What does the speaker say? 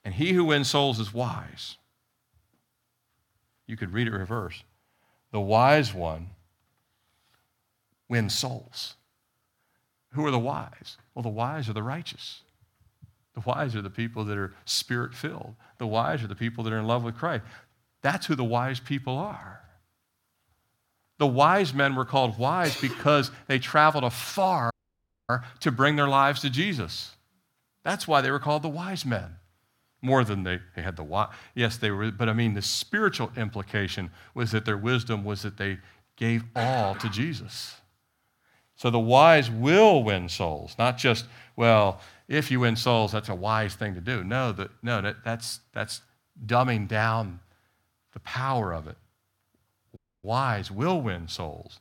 and he who wins souls is wise you could read it reverse the wise one wins souls who are the wise well the wise are the righteous the wise are the people that are spirit-filled the wise are the people that are in love with christ that's who the wise people are the wise men were called wise because they traveled afar to bring their lives to Jesus. That's why they were called the wise men. More than they, they had the wise. Yes, they were. But I mean the spiritual implication was that their wisdom was that they gave all to Jesus. So the wise will win souls, not just, well, if you win souls, that's a wise thing to do. No, the, no, that, that's, that's dumbing down the power of it. Wise will win souls.